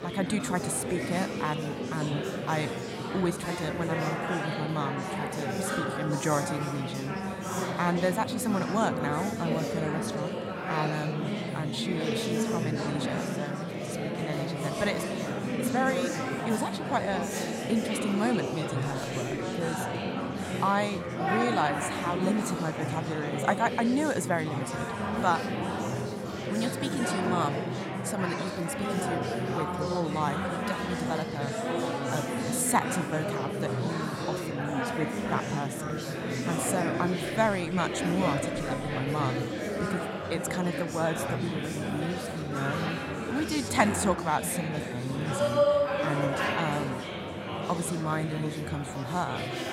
like i do try to speak it and and i always try to when i'm on a call with my mum, try to speak in majority indonesian and there's actually mm. someone at work now i work at a restaurant and um. And she she's from Indonesia, so we get to speak Indonesian then. But it's it's very it was actually quite a interesting moment meeting her at work because I realised how limited my vocabulary is. Like I knew it was very limited, mm. but when you're speaking to your mum, someone that you've been speaking to with your whole life, you definitely develop a a, a set of vocab that you often use with that person. And so I'm very much more articulate with my mum because it's kind of the words that we already use and we know. And we, and we do see. tend to talk about similar things. And, and um, obviously, my Indonesian comes from her.